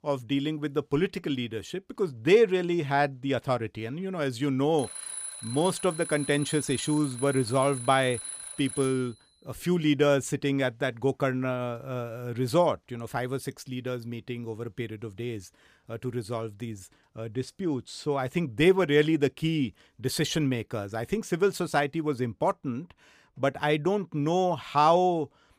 of dealing with the political leadership because they really had the authority. And, you know, as you know, most of the contentious issues were resolved by people, a few leaders sitting at that Gokarna uh, resort, you know, five or six leaders meeting over a period of days uh, to resolve these uh, disputes. So I think they were really the key decision makers. I think civil society was important but i don't know how